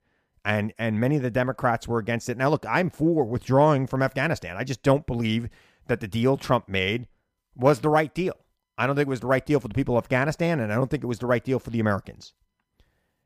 And, and many of the Democrats were against it. Now, look, I'm for withdrawing from Afghanistan. I just don't believe that the deal Trump made was the right deal. I don't think it was the right deal for the people of Afghanistan, and I don't think it was the right deal for the Americans.